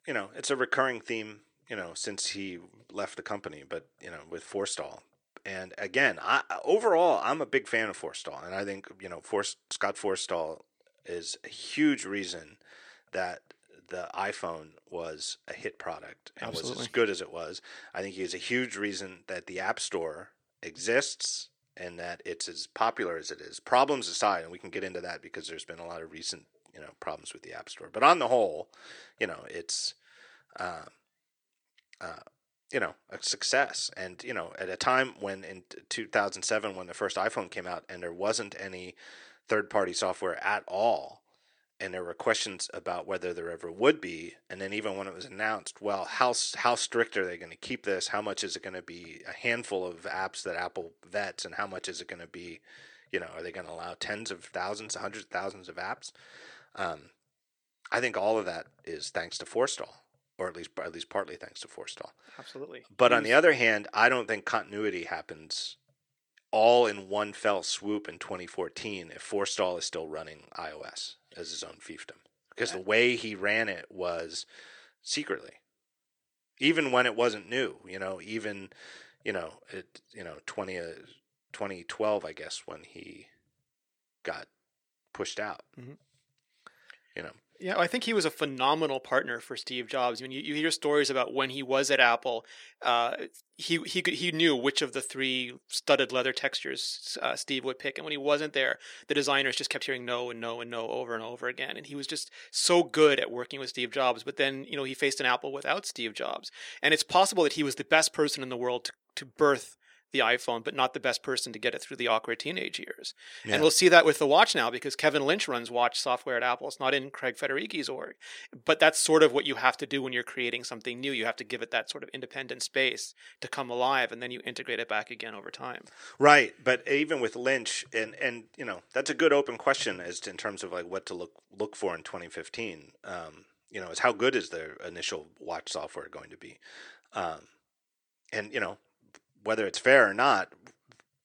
you know it's a recurring theme you know since he left the company but you know with forestall. And again, I, overall, I'm a big fan of Forstall. And I think, you know, Forst, Scott Forstall is a huge reason that the iPhone was a hit product and Absolutely. was as good as it was. I think he is a huge reason that the App Store exists and that it's as popular as it is. Problems aside, and we can get into that because there's been a lot of recent, you know, problems with the App Store. But on the whole, you know, it's. Uh, uh, you know, a success. And, you know, at a time when in 2007, when the first iPhone came out and there wasn't any third party software at all, and there were questions about whether there ever would be. And then even when it was announced, well, how, how strict are they going to keep this? How much is it going to be a handful of apps that Apple vets and how much is it going to be, you know, are they going to allow tens of thousands, hundreds of thousands of apps? Um, I think all of that is thanks to forestall. Or at least at least partly thanks to Forstall. Absolutely. But Please. on the other hand, I don't think continuity happens all in one fell swoop in 2014. If Forstall is still running iOS as his own fiefdom, because the way he ran it was secretly, even when it wasn't new, you know, even you know it, you know, twenty uh, twelve, I guess when he got pushed out, mm-hmm. you know. Yeah, I think he was a phenomenal partner for Steve Jobs. I mean, you, you hear stories about when he was at Apple, uh, he he he knew which of the three studded leather textures uh, Steve would pick. And when he wasn't there, the designers just kept hearing no and no and no over and over again. And he was just so good at working with Steve Jobs. But then, you know, he faced an Apple without Steve Jobs, and it's possible that he was the best person in the world to, to birth the iphone but not the best person to get it through the awkward teenage years yeah. and we'll see that with the watch now because kevin lynch runs watch software at apple it's not in craig Federighi's org but that's sort of what you have to do when you're creating something new you have to give it that sort of independent space to come alive and then you integrate it back again over time right but even with lynch and and you know that's a good open question as to, in terms of like what to look look for in 2015 um you know is how good is their initial watch software going to be um and you know whether it's fair or not,